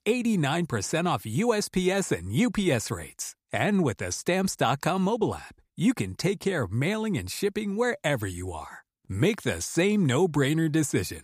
89% off USPS and UPS rates. And with the Stamps.com mobile app, you can take care of mailing and shipping wherever you are. Make the same no brainer decision